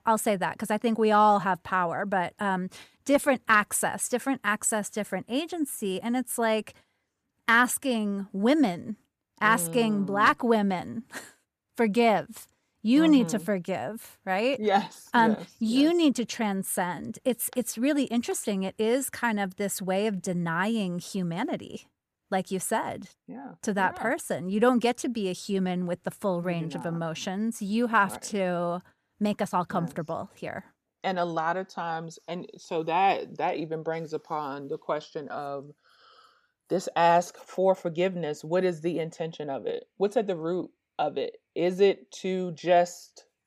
I'll say that because i think we all have power but um, different access different access different agency and it's like asking women asking mm. black women forgive you mm-hmm. need to forgive right yes, um, yes you yes. need to transcend it's it's really interesting it is kind of this way of denying humanity like you said yeah. to that yeah. person you don't get to be a human with the full range of emotions you have right. to make us all comfortable yes. here and a lot of times and so that that even brings upon the question of this ask for forgiveness what is the intention of it what's at the root of it is it to just